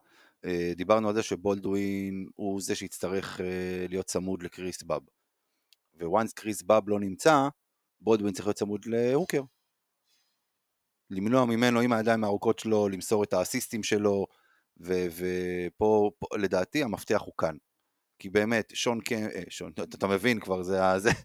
דיברנו על זה שבולדווין הוא זה שיצטרך להיות צמוד לקריס בב, וואנס קריס בב לא נמצא, בורדווין צריך להיות צמוד לרוקר. למנוע ממנו עם הידיים הארוכות שלו, למסור את האסיסטים שלו, ופה ו- לדעתי המפתח הוא כאן. כי באמת, שון קמפ, אי, שון, אתה, אתה מבין כבר זה, היה, זה